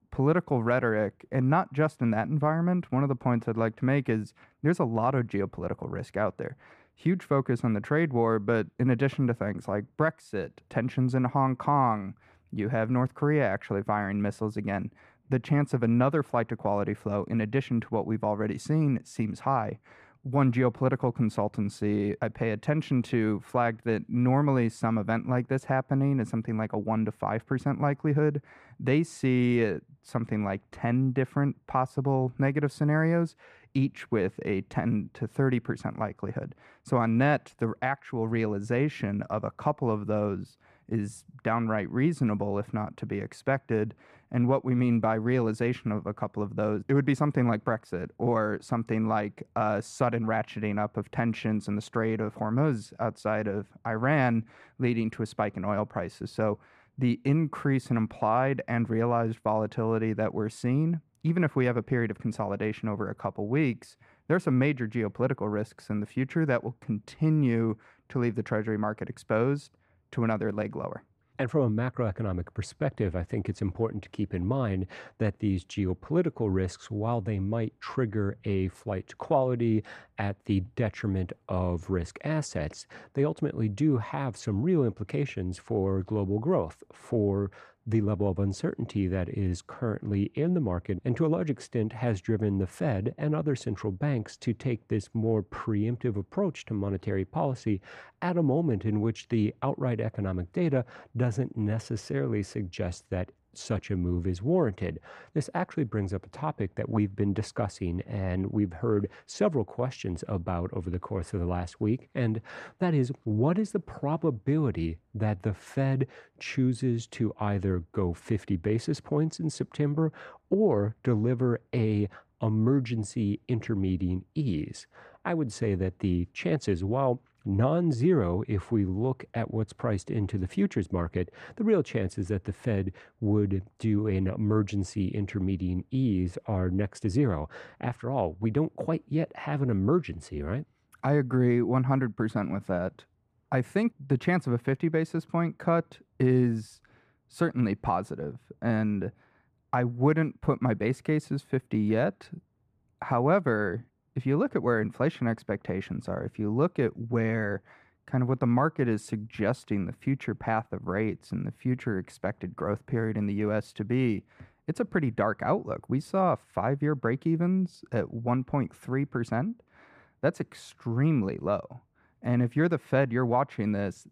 Political rhetoric, and not just in that environment. One of the points I'd like to make is there's a lot of geopolitical risk out there. Huge focus on the trade war, but in addition to things like Brexit, tensions in Hong Kong, you have North Korea actually firing missiles again. The chance of another flight to quality flow, in addition to what we've already seen, seems high. One geopolitical consultancy I pay attention to flagged that normally some event like this happening is something like a 1% to 5% likelihood. They see something like 10 different possible negative scenarios each with a 10 to 30% likelihood. So on net the actual realization of a couple of those is downright reasonable if not to be expected and what we mean by realization of a couple of those it would be something like Brexit or something like a sudden ratcheting up of tensions in the Strait of Hormuz outside of Iran leading to a spike in oil prices. So the increase in implied and realized volatility that we're seeing, even if we have a period of consolidation over a couple weeks, there are some major geopolitical risks in the future that will continue to leave the Treasury market exposed to another leg lower and from a macroeconomic perspective i think it's important to keep in mind that these geopolitical risks while they might trigger a flight to quality at the detriment of risk assets they ultimately do have some real implications for global growth for the level of uncertainty that is currently in the market, and to a large extent, has driven the Fed and other central banks to take this more preemptive approach to monetary policy at a moment in which the outright economic data doesn't necessarily suggest that. Such a move is warranted. This actually brings up a topic that we've been discussing and we've heard several questions about over the course of the last week. And that is what is the probability that the Fed chooses to either go 50 basis points in September or deliver a emergency intermediate ease. I would say that the chances while non-zero if we look at what's priced into the futures market, the real chances that the Fed would do an emergency intermediate ease are next to zero. After all, we don't quite yet have an emergency, right? I agree 100% with that. I think the chance of a 50 basis point cut is certainly positive and I wouldn't put my base cases fifty yet. However, if you look at where inflation expectations are, if you look at where kind of what the market is suggesting the future path of rates and the future expected growth period in the US to be, it's a pretty dark outlook. We saw five year break-evens at one point three percent. That's extremely low. And if you're the Fed, you're watching this,